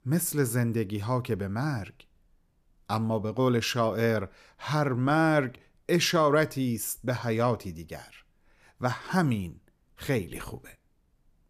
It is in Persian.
مثل زندگی ها که به مرگ اما به قول شاعر هر مرگ اشارتی است به حیاتی دیگر و همین خیلی خوبه